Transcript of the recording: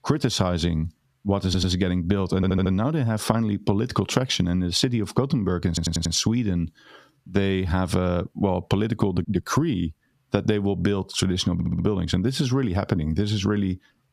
criticizing what is getting built. and now they have finally political traction in the city of gothenburg in sweden. They have a well political de- decree that they will build traditional buildings and this is really happening. this is really